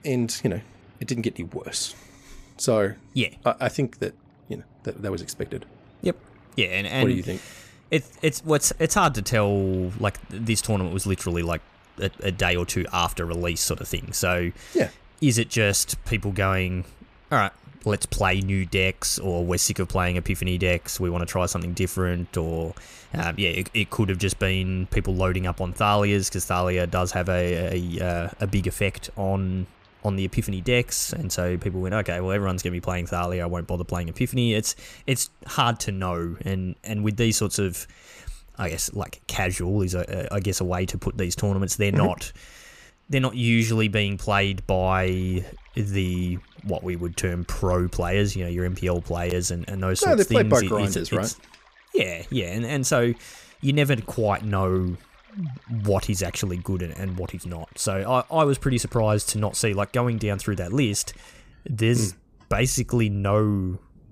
and you know it didn't get any worse so yeah, I think that you know that, that was expected. Yep. Yeah. And, and what do you think? It's it's what's it's hard to tell. Like this tournament was literally like a, a day or two after release, sort of thing. So yeah. is it just people going, all right, let's play new decks, or we're sick of playing Epiphany decks, we want to try something different, or um, yeah, it, it could have just been people loading up on Thalia's because Thalia does have a a, a big effect on on the epiphany decks and so people went okay well everyone's going to be playing Thalia. I won't bother playing epiphany it's it's hard to know and and with these sorts of i guess like casual is a, a, i guess a way to put these tournaments they're mm-hmm. not they're not usually being played by the what we would term pro players you know your MPL players and, and those sorts of no, things by it, grinders, it's, right it's, yeah yeah and and so you never quite know what he's actually good and what he's not so I I was pretty surprised to not see like going down through that list there's mm. basically no